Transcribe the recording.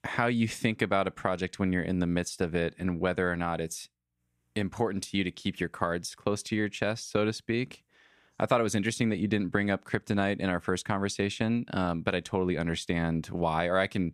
how you think about a project when you're in the midst of it and whether or not it's important to you to keep your cards close to your chest, so to speak. I thought it was interesting that you didn't bring up kryptonite in our first conversation, um, but I totally understand why, or I can,